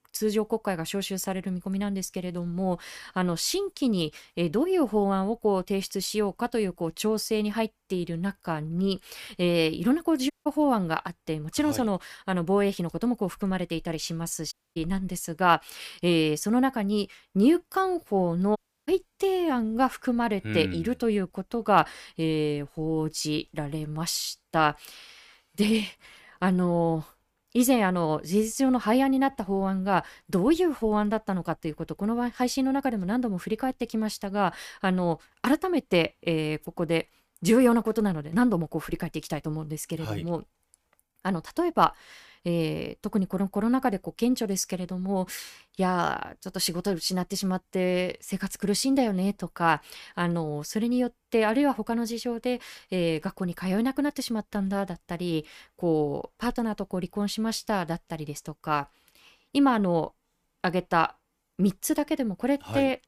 通常国会が招集される見込みなんですけれども、あの新規にえどういう法案をこう提出しようかという,こう調整に入っている中に、えー、いろんなこう重要法案があって、もちろんその、はい、あの防衛費のこともこう含まれていたりします、なんですが、えー、その中に入管法の改定案が含まれているということが、うんえー、報じられました。であの以前あの、事実上の廃案になった法案がどういう法案だったのかということこの配信の中でも何度も振り返ってきましたがあの改めて、えー、ここで重要なことなので何度もこう振り返っていきたいと思うんですけれども、はい、あの例えばえー、特にこのコロナ禍でこう顕著ですけれどもいやちょっと仕事を失ってしまって生活苦しいんだよねとかあのそれによってあるいは他の事情で、えー、学校に通えなくなってしまったんだだったりこうパートナーとこう離婚しましただったりですとか今挙げた3つだけでもこれって、はい